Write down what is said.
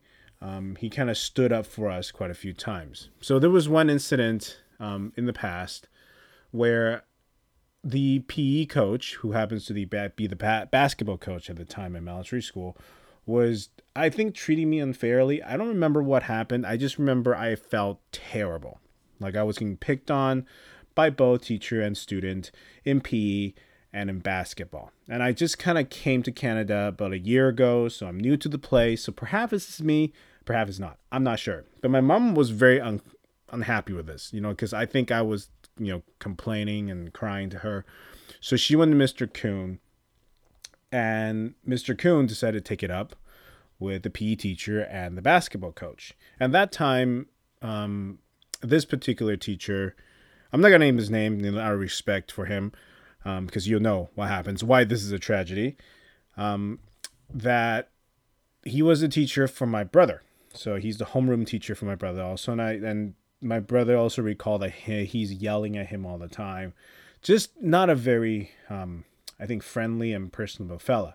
um, he kind of stood up for us quite a few times so there was one incident um, in the past where the PE coach, who happens to be the basketball coach at the time in military school, was, I think, treating me unfairly. I don't remember what happened. I just remember I felt terrible, like I was getting picked on by both teacher and student in PE and in basketball. And I just kind of came to Canada about a year ago, so I'm new to the place. So perhaps it's me, perhaps it's not. I'm not sure. But my mom was very un- unhappy with this, you know, because I think I was. You know, complaining and crying to her, so she went to Mr. Coon, and Mr. Coon decided to take it up with the PE teacher and the basketball coach. And that time, um, this particular teacher, I'm not gonna name his name in you know, our respect for him, because um, you'll know what happens. Why this is a tragedy, um, that he was a teacher for my brother, so he's the homeroom teacher for my brother also, and I and my brother also recalled that he, he's yelling at him all the time just not a very um, i think friendly and personable fella